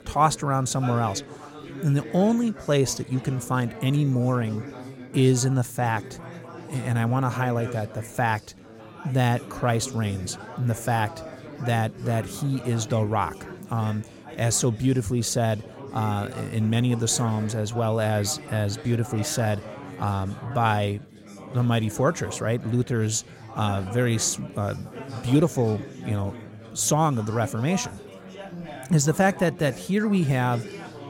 tossed around somewhere else. And the only place that you can find any mooring is in the fact, and I want to highlight that the fact that Christ reigns, and the fact that that He is the Rock, um, as so beautifully said uh, in many of the Psalms, as well as as beautifully said um, by the mighty fortress right luther's uh, very uh, beautiful you know song of the reformation is the fact that that here we have